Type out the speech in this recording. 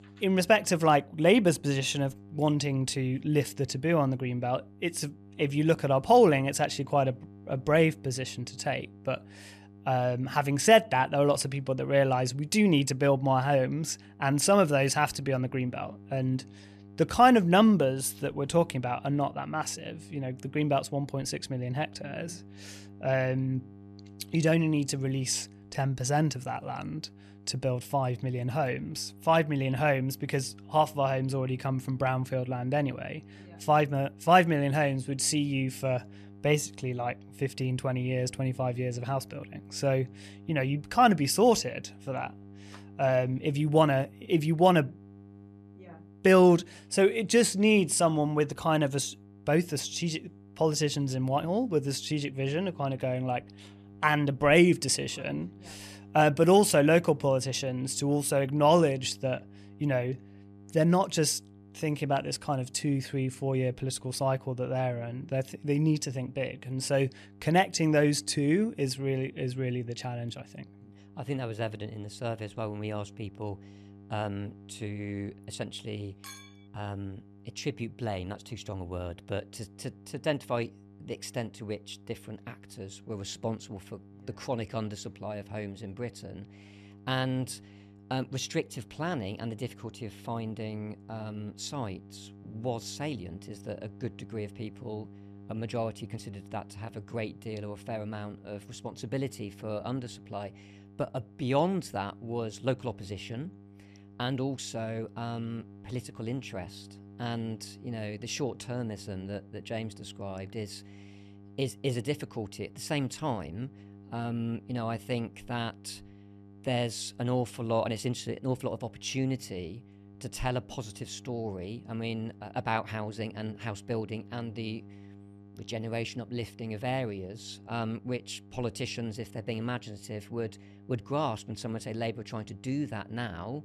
in respect of like Labour's position of wanting to lift the taboo on the Green Belt, it's if you look at our polling, it's actually quite a, a brave position to take, but. Um, having said that, there are lots of people that realise we do need to build more homes, and some of those have to be on the green belt. and the kind of numbers that we're talking about are not that massive. you know, the green belt's 1.6 million hectares. um, you'd only need to release 10% of that land to build 5 million homes. 5 million homes, because half of our homes already come from brownfield land anyway. Yeah. Five, 5 million homes would see you for basically like 15 20 years 25 years of house building so you know you kind of be sorted for that um, if you want to if you want to yeah. build so it just needs someone with the kind of a, both the strategic politicians in whitehall with the strategic vision of kind of going like and a brave decision yeah. uh, but also local politicians to also acknowledge that you know they're not just thinking about this kind of two three four year political cycle that they're in they're th- they need to think big and so connecting those two is really is really the challenge i think i think that was evident in the survey as well when we asked people um, to essentially um, attribute blame that's too strong a word but to, to, to identify the extent to which different actors were responsible for yeah. the chronic undersupply of homes in britain and um, restrictive planning and the difficulty of finding um, sites was salient. Is that a good degree of people, a majority considered that to have a great deal or a fair amount of responsibility for undersupply, but a, beyond that was local opposition and also um, political interest and you know the short-termism that, that James described is is is a difficulty. At the same time, um, you know I think that. There's an awful lot, and it's interesting—an awful lot of opportunity to tell a positive story. I mean, about housing and house building and the regeneration, uplifting of areas, um, which politicians, if they're being imaginative, would would grasp. And someone say Labour trying to do that now.